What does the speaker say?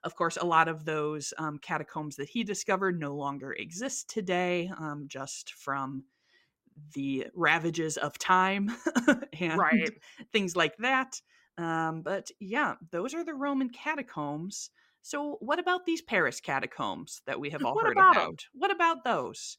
of course, a lot of those um, catacombs that he discovered no longer exist today, um, just from the ravages of time and right. things like that. Um, but yeah, those are the Roman catacombs. So what about these Paris catacombs that we have all what heard about? about? What about those?